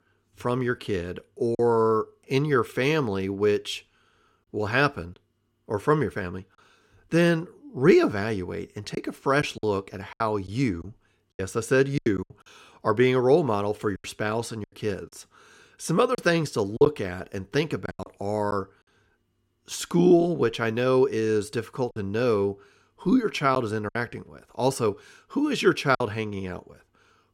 from your kid or in your family, which will happen, or from your family, then Reevaluate and take a fresh look at how you, yes, I said you, are being a role model for your spouse and your kids. Some other things to look at and think about are school, which I know is difficult to know, who your child is interacting with. Also, who is your child hanging out with?